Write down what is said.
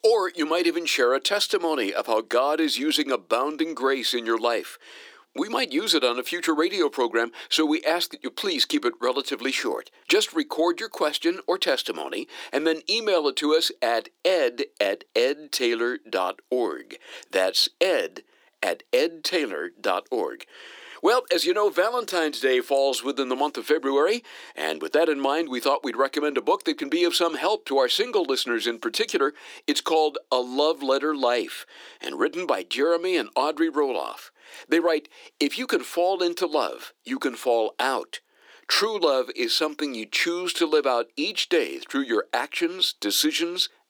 Or you might even share a testimony of how God is using abounding grace in your life we might use it on a future radio program so we ask that you please keep it relatively short just record your question or testimony and then email it to us at ed at that's ed at well as you know valentine's day falls within the month of february and with that in mind we thought we'd recommend a book that can be of some help to our single listeners in particular it's called a love letter life and written by jeremy and audrey roloff. They write, If you can fall into love, you can fall out. True love is something you choose to live out each day through your actions, decisions,